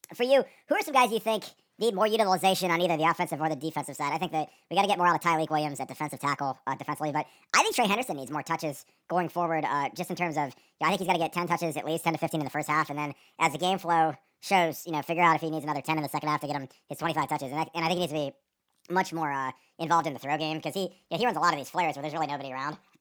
for you, who are some guys you think need more utilization on either the offensive or the defensive side? I think that we got to get more out of Tyreek Williams at defensive tackle uh, defensively. But I think Trey Henderson needs more touches going forward. Uh, just in terms of you know, I think he's got to get ten touches at least, ten to fifteen in the first half, and then as the game flow shows, you know, figure out if he needs another ten in the second half to get him. His twenty five touches, and that, and I think he needs to be much more uh, involved in the throw game because he yeah, he runs a lot of these flares where there's really nobody around,